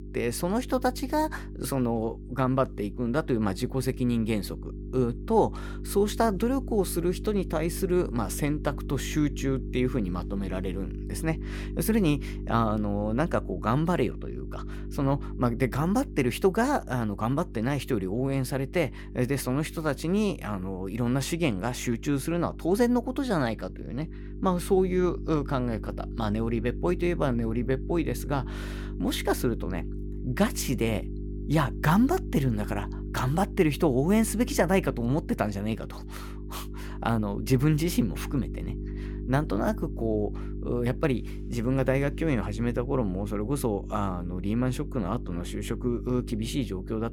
てで、その人たちが、その、頑張っていくんだという、ま、自己責任原則と、そうした努力をする人に対する、ま、選択と集中っていうふうにまとめられるんですね。それに、あの、なんかこう、頑張れよというか、その、ま、で、頑張ってる人が、あの、頑張ってない人より応援されて、で、その人たちに、あの、いろんな資源が集中するのは当然のことじゃないかというね。ま、そういう考え方。ま、ネオリベっぽいといえばネオリベっぽいですが、もしかするとね、ガチで、いや、頑張ってるんだから、頑張ってる人を応援すべきじゃないかと思ってたんじゃねえかと。あの、自分自身も含めてね。なんとなくこう、やっぱり自分が大学教員を始めた頃も、それこそ、あの、リーマンショックの後の就職、厳しい状況だ